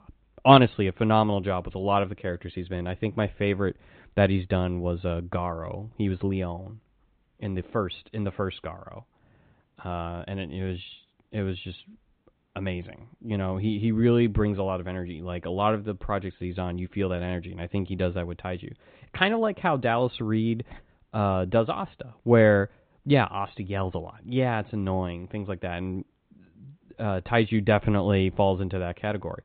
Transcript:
Honestly, a phenomenal job with a lot of the characters he's been. I think my favorite that he's done was uh, Garo. He was Leon in the first in the first Garo. Uh, and it, it was it was just amazing. You know, he, he really brings a lot of energy. Like a lot of the projects that he's on, you feel that energy. And I think he does that with Taiju. Kind of like how Dallas Reed uh, does Asta, where, yeah, Asta yells a lot. Yeah, it's annoying, things like that. And uh, Taiju definitely falls into that category.